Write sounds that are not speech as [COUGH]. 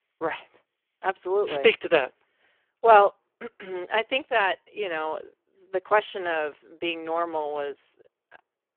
Right. Absolutely. Speak to that. Well, [CLEARS THROAT] I think that, you know, the question of being normal was